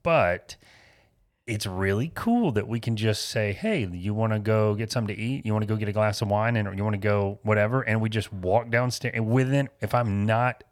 but it's really cool that we can just say, Hey, you want to go get something to eat? You want to go get a glass of wine and, or you want to go whatever. And we just walk downstairs and within, if I'm not